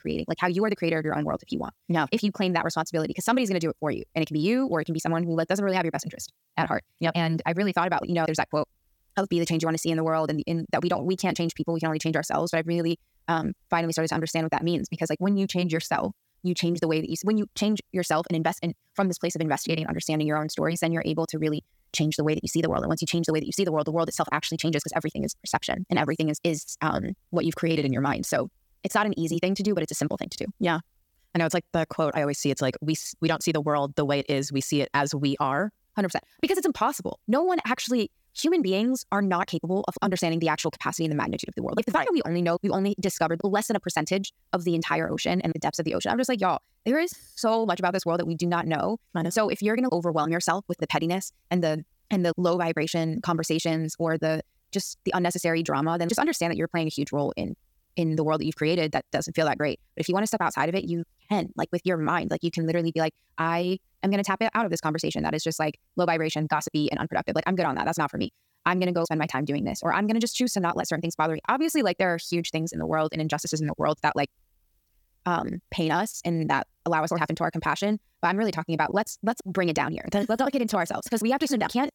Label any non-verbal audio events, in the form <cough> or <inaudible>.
like how you are the creator of your own world if you want yeah if you claim that responsibility because somebody's going to do it for you and it can be you or it can be someone who like doesn't really have your best interest at heart yeah and i've really thought about you know there's that quote of be the change you want to see in the world and the, in that we don't we can't change people we can only change ourselves but i've really um, finally started to understand what that means because like when you change yourself you change the way that you when you change yourself and invest in from this place of investigating and understanding your own stories then you're able to really change the way that you see the world and once you change the way that you see the world the world itself actually changes because everything is perception and everything is is um, what you've created in your mind so it's not an easy thing to do, but it's a simple thing to do. Yeah, I know. It's like the quote I always see. It's like we we don't see the world the way it is. We see it as we are. Hundred percent because it's impossible. No one actually human beings are not capable of understanding the actual capacity and the magnitude of the world. If the fact that we only know, we've only discovered less than a percentage of the entire ocean and the depths of the ocean. I'm just like y'all. There is so much about this world that we do not know is- so if you're going to overwhelm yourself with the pettiness and the and the low vibration conversations or the just the unnecessary drama then just understand that you're playing a huge role in in the world that you've created that doesn't feel that great but if you want to step outside of it you can like with your mind like you can literally be like i am going to tap it out of this conversation that is just like Low vibration, gossipy, and unproductive. Like I'm good on that. That's not for me. I'm gonna go spend my time doing this, or I'm gonna just choose to not let certain things bother me. Obviously, like there are huge things in the world and injustices in the world that like um pain us and that allow us to happen to our compassion. But I'm really talking about let's let's bring it down here. Let's, <laughs> let's all it into ourselves because we have to. We sit down. can't